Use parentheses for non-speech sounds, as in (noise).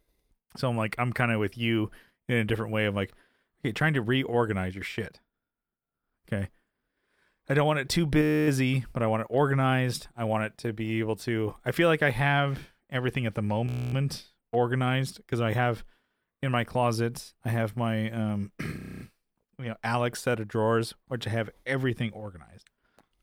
so I'm like, I'm kind of with you in a different way of like, okay, trying to reorganize your shit. Okay. I don't want it too busy, but I want it organized. I want it to be able to I feel like I have everything at the moment organized because I have in my closet, I have my um (clears throat) you know, Alex set of drawers, which I have everything organized